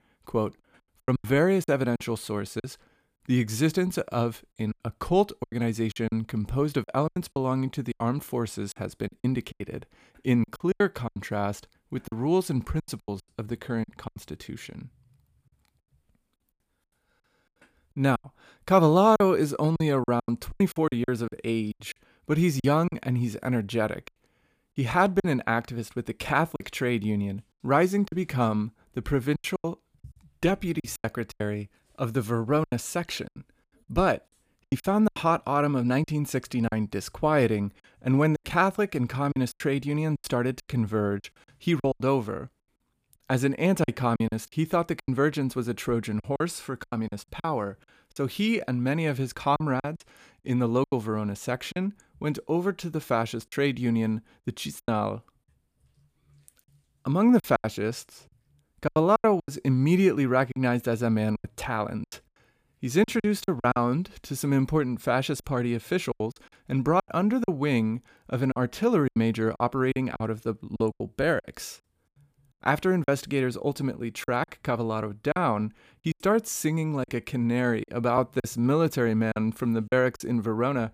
quote, from various evidential sources, the existence of an occult organization composed of elements belonging to the armed forces has been indicated, in clear contrast with the rules and principles of the current Constitution. Now, Cavallaro is only around 24 years of age, but he's young and he's energetic. He had been an activist with the Catholic Trade Union, rising to become the provincial deputy secretary of the Verona section. But he found the hot autumn of 1969 disquieting, and when the Catholic and Communist Trade Unions started to converge, he rolled over as an anti-communist he thought the convergence was a trojan horse for communist power so he and many of his comrades in the local verona section went over to the fascist trade union the chisnal. among the fascists cavallaro was immediately recognized as a man with talent he's introduced around to some important fascist party officials and brought under the wing of an artillery major operating out of the local barracks. After investigators ultimately track Cavallaro down, he starts singing like a canary about this military man from the barracks in Verona